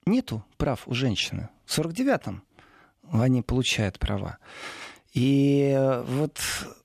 Нету прав у женщины, в 1949-м они получают права. И вот